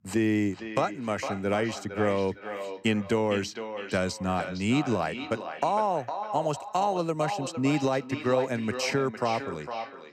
The button mushroom that I used to grow indoors does not need light but all almost all other mushrooms need light to grow and mature properly